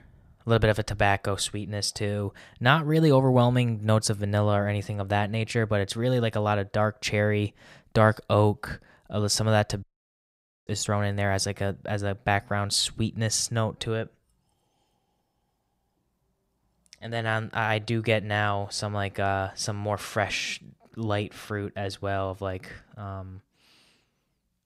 a little bit of a tobacco sweetness too. Not really overwhelming notes of vanilla or anything of that nature, but it's really like a lot of dark cherry, dark oak, uh, some of that tobacco is thrown in there as like a as a background sweetness note to it. And then I'm, I do get now some like uh, some more fresh light fruit as well of like um,